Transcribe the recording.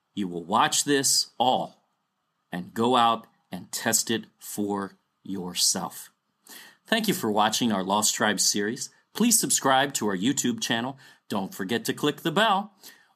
you will watch this all and go out and test it for. Yourself. Thank you for watching our Lost Tribes series. Please subscribe to our YouTube channel. Don't forget to click the bell